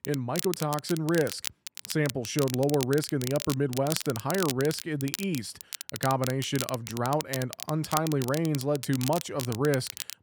in mycotoxin risk. Samples showed lower risk in the upper Midwest and higher risk in the East. A combination of drought and untimely rains led to much of the risk.